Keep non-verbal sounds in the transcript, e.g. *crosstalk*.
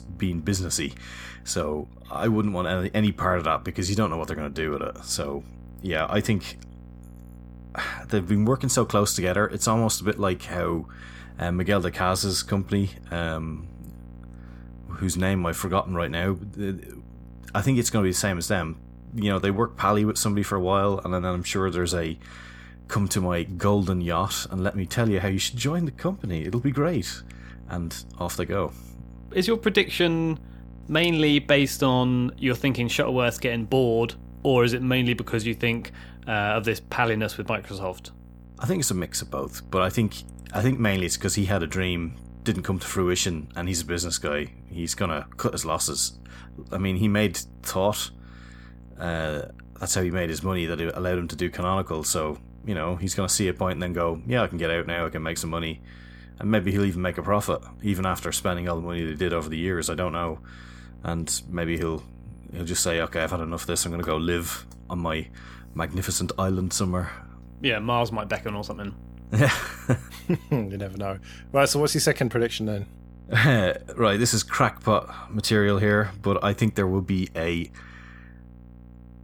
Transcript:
being businessy. So I wouldn't want any any part of that because you don't know what they're going to do with it. So yeah, I think they've been working so close together. It's almost a bit like how um, Miguel de Caza's company, um, whose name I've forgotten right now, I think it's going to be the same as them. You know, they work pally with somebody for a while and then I'm sure there's a come to my golden yacht and let me tell you how you should join the company. It'll be great. And off they go. Is your prediction mainly based on you're thinking Shuttleworth's getting bored or is it mainly because you think uh, of this palliness with Microsoft? I think it's a mix of both. But I think, I think mainly it's because he had a dream, didn't come to fruition, and he's a business guy. He's going to cut his losses. I mean, he made thought... Uh, that's how he made his money that it allowed him to do canonical so you know he's going to see a point and then go yeah i can get out now i can make some money and maybe he'll even make a profit even after spending all the money they did over the years i don't know and maybe he'll he'll just say okay i've had enough of this i'm going to go live on my magnificent island somewhere yeah mars might beckon or something *laughs* *laughs* you never know right so what's your second prediction then uh, right this is crackpot material here but i think there will be a